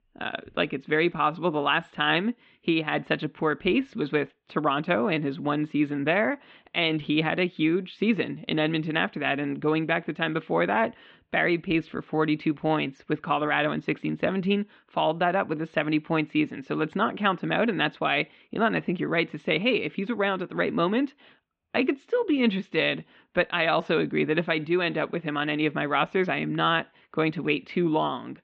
Uh, like it's very possible the last time he had such a poor pace was with Toronto in his one season there, and he had a huge season in Edmonton after that. And going back the time before that, Barry paced for 42 points with Colorado in 1617. Followed that up with a 70 point season. So let's not count him out. And that's why Elon, I think you're right to say, hey, if he's around at the right moment, I could still be interested. But I also agree that if I do end up with him on any of my rosters, I am not going to wait too long.